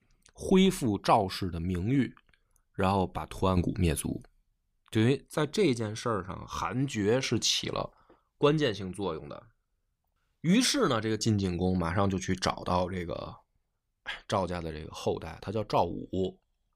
恢复赵氏的名誉，然后把图案谷灭族，对于在这件事儿上，韩觉是起了关键性作用的。于是呢，这个晋景公马上就去找到这个赵家的这个后代，他叫赵武，嗯